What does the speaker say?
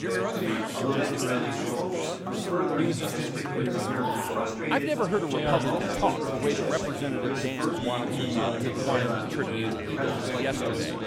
you have to recognize that they are undermining our democracy i've never heard a republican talk the way that representative dan Zwanitzer did to the wyoming tribune eagle yesterday